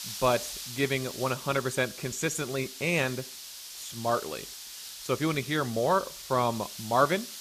but giving 100% consistently and smartly. So if you want to hear more from Marvin,